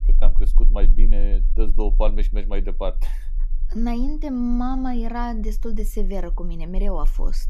că te-am crescut mai bine, dai două palme și mergi mai departe. Înainte, mama era destul de severă cu mine, mereu a